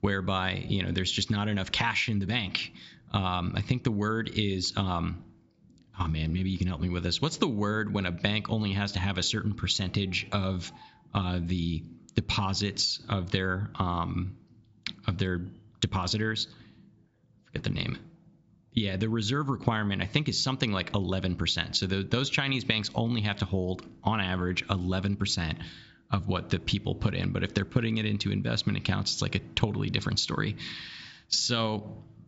whereby you know there's just not enough cash in the bank. Um, I think the word is, um, oh man, maybe you can help me with this. What's the word when a bank only has to have a certain percentage of uh, the deposits of their um, of their depositors? Forget the name. Yeah, the reserve requirement I think is something like eleven percent. So the, those Chinese banks only have to hold, on average, eleven percent of what the people put in. But if they're putting it into investment accounts, it's like a totally different story. So